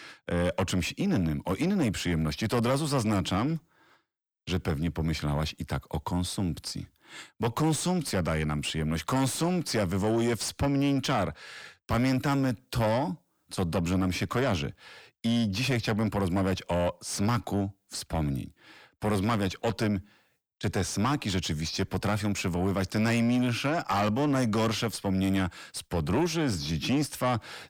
e, o czymś innym, o innej przyjemności, to od razu zaznaczam, że pewnie pomyślałaś i tak o konsumpcji. Bo konsumpcja daje nam przyjemność. Konsumpcja wywołuje wspomnień czar. Pamiętamy to, co dobrze nam się kojarzy. I dzisiaj chciałbym porozmawiać o smaku wspomnień. Porozmawiać o tym, czy te smaki rzeczywiście potrafią przywoływać te najmilsze albo najgorsze wspomnienia z podróży, z dzieciństwa,